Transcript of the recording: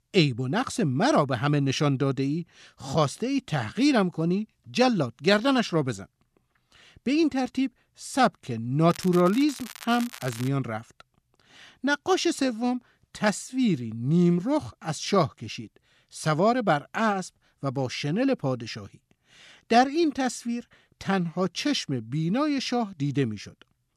ای و نقص مرا به همه نشان داده ای خواسته ای تغییرم کنی جلاد گردنش را بزن به این ترتیب سبک ناتورالیزم هم از میان رفت نقاش سوم تصویری نیمرخ از شاه کشید سوار بر اسب و با شنل پادشاهی در این تصویر تنها چشم بینای شاه دیده میشد